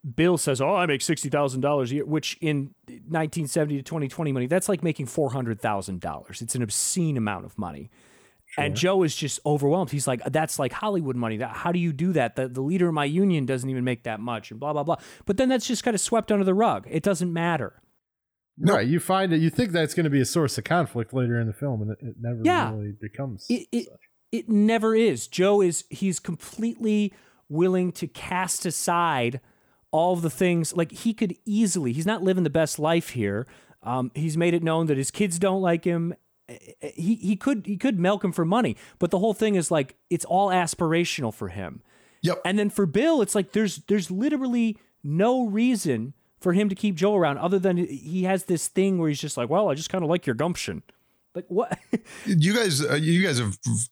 Bill says, "Oh, I make sixty thousand dollars a year," which in nineteen seventy to twenty twenty money, that's like making four hundred thousand dollars. It's an obscene amount of money and yeah. joe is just overwhelmed he's like that's like hollywood money how do you do that the, the leader of my union doesn't even make that much and blah blah blah but then that's just kind of swept under the rug it doesn't matter no right. you find that you think that's going to be a source of conflict later in the film and it, it never yeah. really becomes it, it, such. it never is joe is he's completely willing to cast aside all of the things like he could easily he's not living the best life here um, he's made it known that his kids don't like him he he could he could milk him for money, but the whole thing is like it's all aspirational for him. Yep. And then for Bill, it's like there's there's literally no reason for him to keep Joe around other than he has this thing where he's just like, well, I just kind of like your gumption. Like what? you guys uh, you guys have